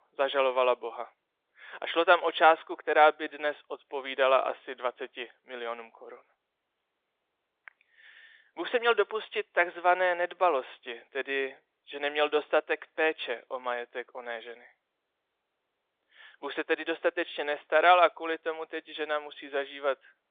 zažalovala Boha. A šlo tam o částku, která by dnes odpovídala asi 20 milionům korun. Bůh se měl dopustit takzvané nedbalosti, tedy že neměl dostatek péče o majetek oné ženy. Bůh se tedy dostatečně nestaral a kvůli tomu teď žena musí zažívat